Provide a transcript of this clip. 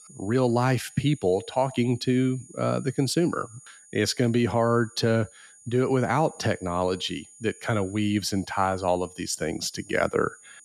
real life people talking to uh, the consumer it's gonna be hard to do it without technology that kind of weaves and ties all of these things together